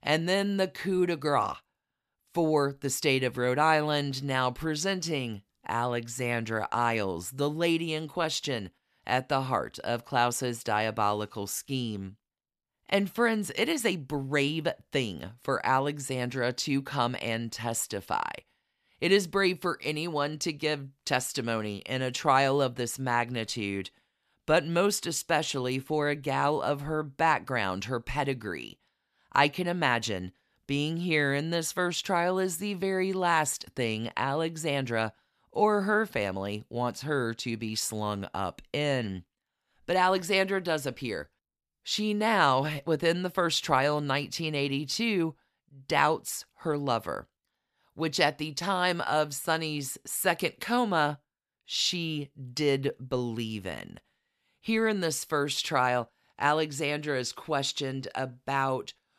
and then the coup de grace for the state of Rhode Island, now presenting Alexandra Iles, the lady in question at the heart of Klaus's diabolical scheme. And friends, it is a brave thing for Alexandra to come and testify. It is brave for anyone to give testimony in a trial of this magnitude, but most especially for a gal of her background, her pedigree. I can imagine being here in this first trial is the very last thing Alexandra or her family wants her to be slung up in. But Alexandra does appear. She now, within the first trial in 1982, doubts her lover, which at the time of Sonny's second coma, she did believe in. Here in this first trial, Alexandra is questioned about